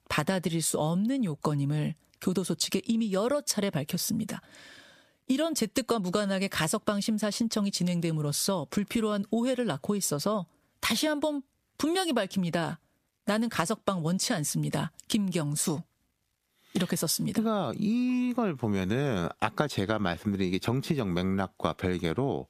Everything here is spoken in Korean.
받아들일 수 없는 요건임을 교도소 측에 이미 여러 차례 밝혔습니다. 이런 제뜻과 무관하게 가석방 심사 신청이 진행됨으로써 불필요한 오해를 낳고 있어서 다시 한번 분명히 밝힙니다. 나는 가석방 원치 않습니다. 김경수. 이렇게 썼습니다. 그러니까 이걸 보면은 아까 제가 말씀드린 이게 정치적 맥락과 별개로